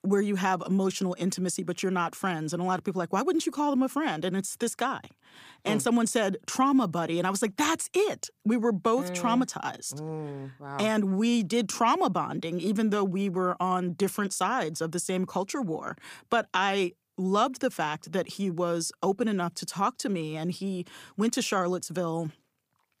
Where you have emotional intimacy, but you're not friends. And a lot of people are like, why wouldn't you call them a friend? And it's this guy. And Mm. someone said, trauma buddy. And I was like, that's it. We were both Mm. traumatized. Mm. And we did trauma bonding, even though we were on different sides of the same culture war. But I loved the fact that he was open enough to talk to me. And he went to Charlottesville.